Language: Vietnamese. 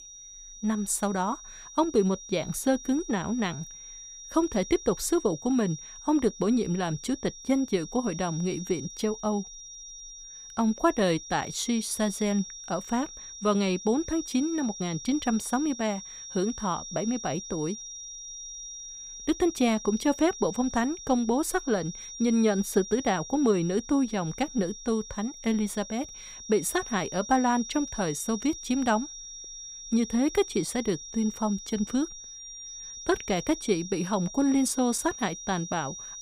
Năm sau đó, ông bị một dạng sơ cứng não nặng. Không thể tiếp tục sứ vụ của mình, ông được bổ nhiệm làm chủ tịch danh dự của Hội đồng Nghị viện châu Âu. Ông qua đời tại Sysagen ở Pháp vào ngày 4 tháng 9 năm 1963, hưởng thọ 77 tuổi. Đức Thánh Cha cũng cho phép Bộ Phong Thánh công bố xác lệnh nhìn nhận sự tử đạo của 10 nữ tu dòng các nữ tu thánh Elizabeth bị sát hại ở Ba Lan trong thời Xô Viết chiếm đóng. Như thế các chị sẽ được tuyên phong chân phước. Tất cả các chị bị Hồng quân Liên Xô sát hại tàn bạo